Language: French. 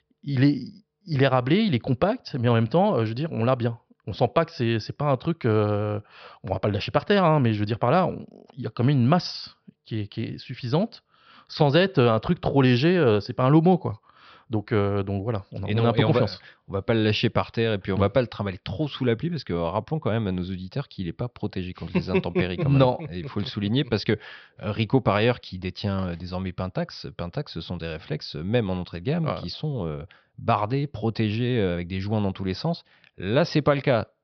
il, est, il est rablé, il est compact, mais en même temps, euh, je veux dire, on l'a bien. On sent pas que c'est, c'est pas un truc, euh, on va pas le lâcher par terre, hein, mais je veux dire, par là, il y a quand même une masse qui est, qui est suffisante, sans être un truc trop léger, euh, c'est pas un lomo, quoi. Donc, euh, donc voilà. on a, on a non, un peu confiance. On va, on va pas le lâcher par terre et puis on ouais. va pas le travailler trop sous la pluie parce que rappelons quand même à nos auditeurs qu'il est pas protégé contre les intempéries. Quand Non. Il faut le souligner parce que Rico, par ailleurs qui détient désormais Pentax. Pentax, ce sont des réflexes, même en entrée de gamme ah. qui sont euh, bardés, protégés avec des joints dans tous les sens. Là, c'est pas le cas.